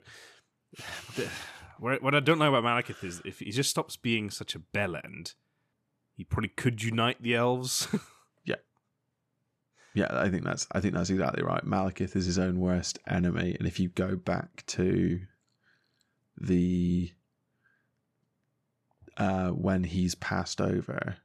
What I don't know about Malachith is if he just stops being such a bell he probably could unite the elves. Yeah, yeah, I think that's I think that's exactly right. Malekith is his own worst enemy, and if you go back to the uh, when he's passed over